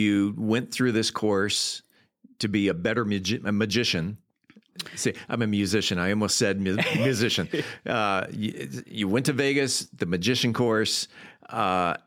went through this course. To be a better magi- a magician. See, I'm a musician. I almost said mu- musician. Uh, you, you went to Vegas, the magician course, uh,